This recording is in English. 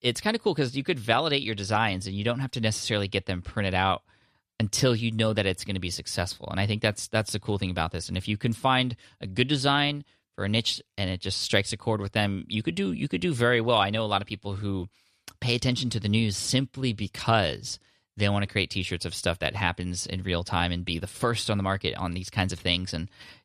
it's kind of cool because you could validate your designs, and you don't have to necessarily get them printed out until you know that it's going to be successful. And I think that's that's the cool thing about this. And if you can find a good design. For a niche and it just strikes a chord with them, you could do you could do very well. I know a lot of people who pay attention to the news simply because they want to create T-shirts of stuff that happens in real time and be the first on the market on these kinds of things and